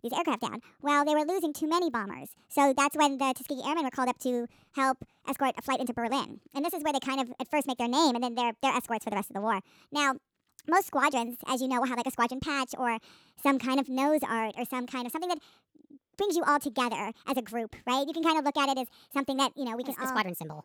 these aircraft down well they were losing too many bombers so that's when the tuskegee airmen were called up to help escort a flight into berlin and this is where they kind of at first make their name and then their their escorts for the rest of the war now most squadrons as you know will have like a squadron patch or some kind of nose art or some kind of something that brings you all together as a group right you can kind of look at it as something that you know we can it's all, the squadron symbol